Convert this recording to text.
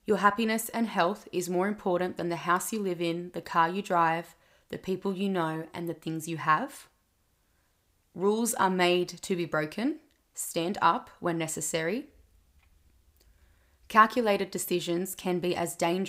Your happiness and health is more important than the house you live in, the car you drive, the people you know, and the things you have. Rules are made to be broken. Stand up when necessary. Calculated decisions can be as